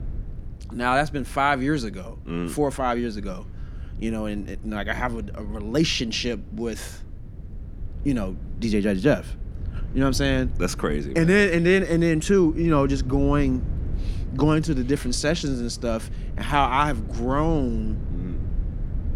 Now that's been five years ago, Mm -hmm. four or five years ago, you know, and and like I have a a relationship with, you know, DJ Judge Jeff, you know what I'm saying? That's crazy. And then and then and then too, you know, just going, going to the different sessions and stuff, and how I have grown